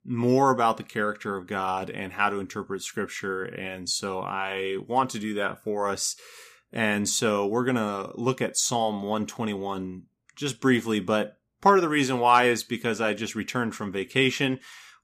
more about the character of God and how to interpret scripture. And so I want to do that for us. And so we're going to look at Psalm 121 just briefly. But part of the reason why is because I just returned from vacation.